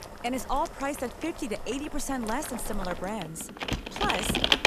And is all priced at fifty to eighty percent less than similar brands. Plus,